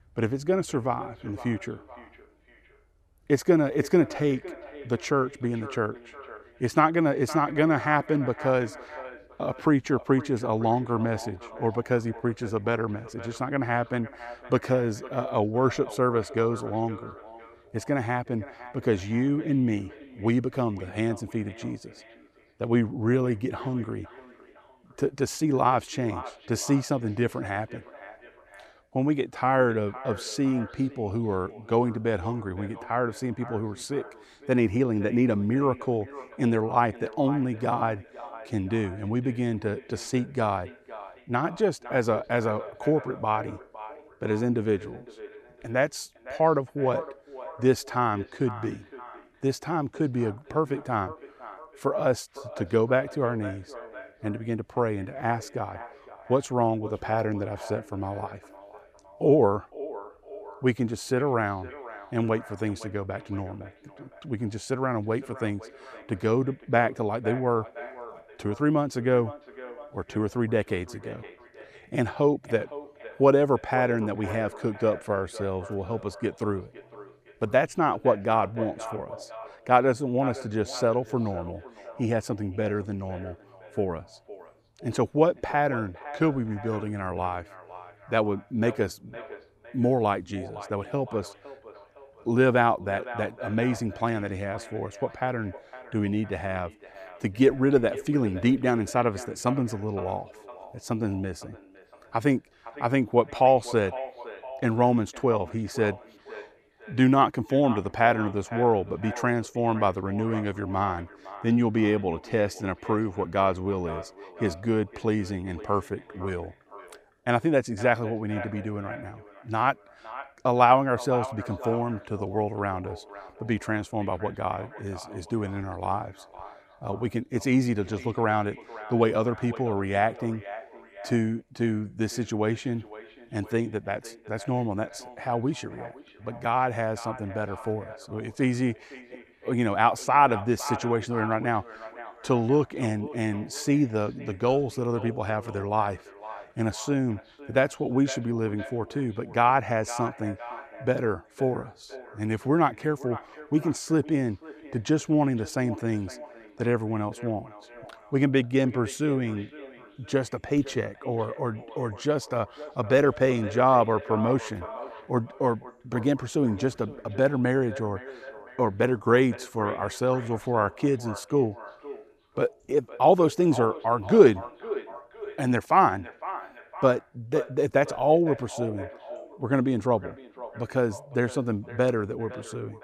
but if it's going to survive in the future it's going to it's going to take the church being the church it's not going to it's not going to happen because a preacher preaches a longer message or because he preaches a better message it's not going to happen because a worship service goes longer it's going to happen because you and me we become the hands and feet of jesus that we really get hungry to, to see lives change to see something different happen when we get tired of of seeing people who are going to bed hungry when we get tired of seeing people who are sick that need healing that need a miracle in their life that only god can do and we begin to, to seek God not just as a as a corporate body but as individuals. And that's part of what this time could be. This time could be a perfect time for us to, to go back to our knees and to begin to pray and to ask God, what's wrong with the pattern that I've set for my life? Or we can just sit around and wait for things to go back to normal. We can just sit around and wait for things to go to back to like they were Two or three months ago, or two or three decades ago, and hope that whatever pattern that we have cooked up for ourselves will help us get through it. But that's not what God wants for us. God doesn't want us to just settle for normal. He has something better than normal for us. And so, what pattern could we be building in our life that would make us more like Jesus, that would help us live out that, that amazing plan that He has for us? What pattern do we need to have? To get rid of that feeling deep down inside of us that something's a little off, that something's missing. I think, I think what Paul said in Romans 12 he said, Do not conform to the pattern of this world, but be transformed by the renewing of your mind. Then you'll be able to test and approve what God's will is his good, pleasing, and perfect will. And I think that's exactly what we need to be doing right now. Not allowing ourselves to be conformed to the world around us, but be transformed by what God is, is doing in our lives. Uh, we can. It's easy to just look around at the way other people are reacting to to this situation and think that that's that's normal and that's how we should react. But God has something better for us. So it's easy, you know, outside of this situation that we're in right now, to look and and see the, the goals that other people have for their life and assume that that's what we should be living for too. But God has something better for us. And if we're not careful, we can slip in to just wanting the same things. That everyone else wants, we can begin pursuing just a paycheck, or or, or just a, a better-paying job, or promotion, or or begin pursuing just a, a better marriage, or or better grades for ourselves, or for our kids in school. But if all those things are are good, and they're fine, but if th- that's all we're pursuing, we're going to be in trouble because there's something better that we're